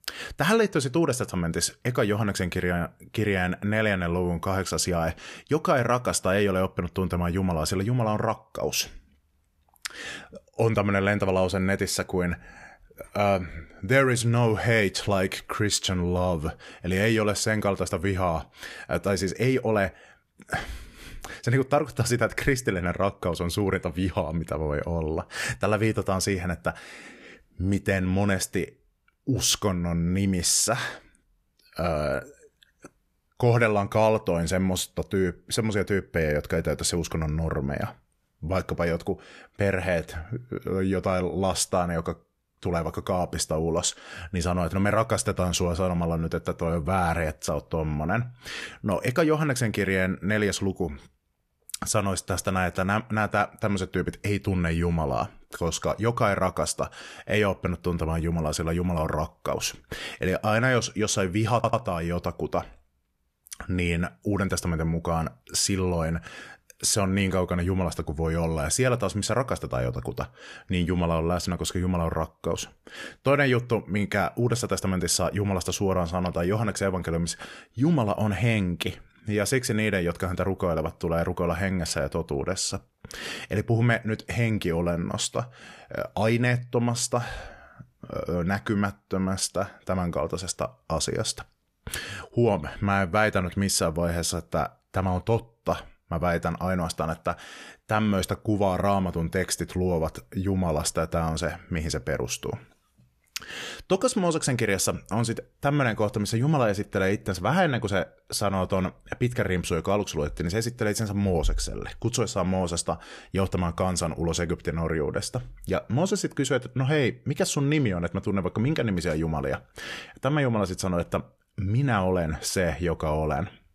Tähän liittyy sitten uudesta samentis, eka Johanneksen kirja, kirjeen neljännen luvun 8 jae. Joka ei rakasta, ei ole oppinut tuntemaan Jumalaa, sillä Jumala on rakkaus. On tämmöinen lentävä lause netissä kuin uh, There is no hate like Christian love. Eli ei ole sen kaltaista vihaa, tai siis ei ole... Se niin tarkoittaa sitä, että kristillinen rakkaus on suurinta vihaa, mitä voi olla. Tällä viitataan siihen, että miten monesti uskonnon nimissä ö, kohdellaan kaltoin semmoisia tyyp- tyyppejä, jotka ei täytä se uskonnon normeja. Vaikkapa jotkut perheet jotain lastaan, joka tulee vaikka kaapista ulos, niin sanoo, että no me rakastetaan sua sanomalla nyt, että toi on väärä, että sä oot tommonen. No, Eka Johanneksen kirjeen neljäs luku... Sanoisi tästä näin, että nämä nä, tä, tämmöiset tyypit ei tunne Jumalaa, koska joka ei rakasta, ei ole oppinut tuntemaan Jumalaa, sillä Jumala on rakkaus. Eli aina jos jossain vihataan jotakuta, niin Uuden testamentin mukaan silloin se on niin kaukana Jumalasta kuin voi olla. Ja siellä taas, missä rakastetaan jotakuta, niin Jumala on läsnä, koska Jumala on rakkaus. Toinen juttu, minkä Uudessa testamentissa Jumalasta suoraan sanotaan Johanneksen evankeliumissa, Jumala on henki ja siksi niiden, jotka häntä rukoilevat, tulee rukoilla hengessä ja totuudessa. Eli puhumme nyt henkiolennosta, aineettomasta, näkymättömästä, tämänkaltaisesta asiasta. Huom, mä en väitänyt missään vaiheessa, että tämä on totta. Mä väitän ainoastaan, että tämmöistä kuvaa raamatun tekstit luovat Jumalasta ja tämä on se, mihin se perustuu. Tokas Mooseksen kirjassa on sitten tämmöinen kohta, missä Jumala esittelee itsensä vähän ennen kuin se sanoo tuon pitkän rimpsun, joka aluksi luettiin, niin se esittelee itsensä Moosekselle, kutsuessaan Moosesta johtamaan kansan ulos Egyptin orjuudesta. Ja Mooses sitten kysyy, että no hei, mikä sun nimi on, että mä tunnen vaikka minkä nimisiä Jumalia. Ja tämä Jumala sitten sanoi, että minä olen se, joka olen.